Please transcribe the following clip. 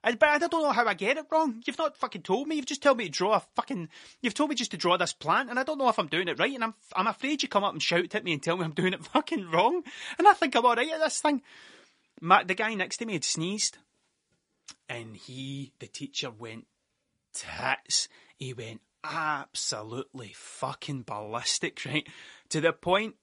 I, but I don't know how I get it wrong. You've not fucking told me. You've just told me to draw a fucking. You've told me just to draw this plant, and I don't know if I'm doing it right. And I'm I'm afraid you come up and shout at me and tell me I'm doing it fucking wrong. And I think I'm alright at this thing. Matt, the guy next to me, had sneezed. And he, the teacher, went tats. He went absolutely fucking ballistic, right? To the point